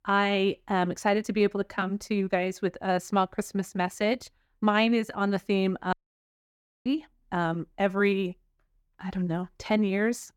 I am excited to be able to come to you guys with a small Christmas message. Mine is on the theme of genealogy. Um, every, I don't know, 10 years